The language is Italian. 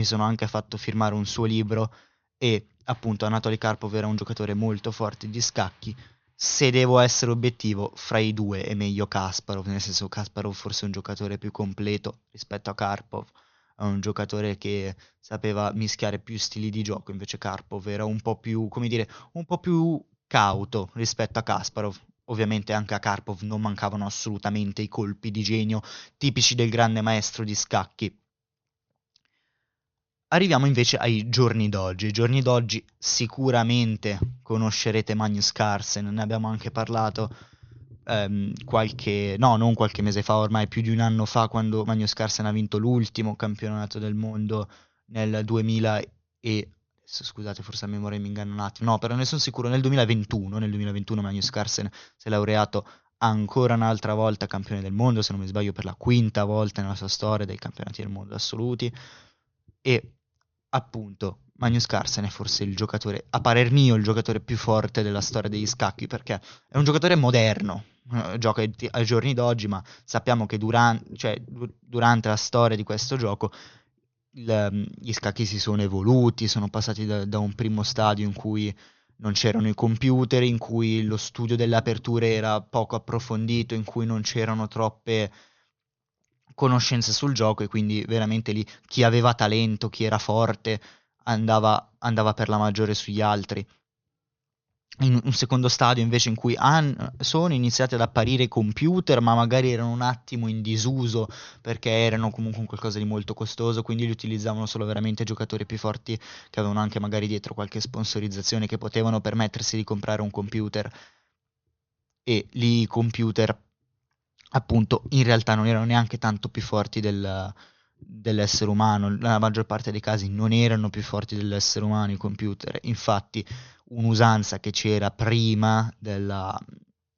sono anche fatto firmare un suo libro e... Appunto Anatoly Karpov era un giocatore molto forte di scacchi. Se devo essere obiettivo, fra i due è meglio Kasparov, nel senso Kasparov forse è un giocatore più completo rispetto a Karpov, è un giocatore che sapeva mischiare più stili di gioco, invece Karpov era un po, più, come dire, un po' più cauto rispetto a Kasparov. Ovviamente anche a Karpov non mancavano assolutamente i colpi di genio tipici del grande maestro di scacchi. Arriviamo invece ai giorni d'oggi. I giorni d'oggi sicuramente conoscerete Magnus Carsen. Ne abbiamo anche parlato um, qualche, no, non qualche mese fa ormai, più di un anno fa, quando Magnus Carsen ha vinto l'ultimo campionato del mondo nel 2000. E scusate, forse a memoria mi inganno un attimo, no, però ne sono sicuro. Nel 2021 nel 2021 Magnus Carsen si è laureato ancora un'altra volta campione del mondo. Se non mi sbaglio, per la quinta volta nella sua storia dei campionati del mondo assoluti. E. Appunto, Magnus Carlsen è forse il giocatore, a parer mio, il giocatore più forte della storia degli scacchi, perché è un giocatore moderno. Gioca ai giorni d'oggi, ma sappiamo che durante, cioè, durante la storia di questo gioco gli scacchi si sono evoluti. Sono passati da, da un primo stadio in cui non c'erano i computer, in cui lo studio delle aperture era poco approfondito, in cui non c'erano troppe. Conoscenze sul gioco e quindi veramente lì chi aveva talento, chi era forte, andava, andava per la maggiore sugli altri. In un secondo stadio, invece, in cui an- sono iniziati ad apparire computer, ma magari erano un attimo in disuso perché erano comunque un qualcosa di molto costoso, quindi li utilizzavano solo veramente giocatori più forti, che avevano anche magari dietro qualche sponsorizzazione, che potevano permettersi di comprare un computer e lì i computer. Appunto, in realtà non erano neanche tanto più forti del, dell'essere umano. La maggior parte dei casi non erano più forti dell'essere umano i computer. Infatti, un'usanza che c'era prima della,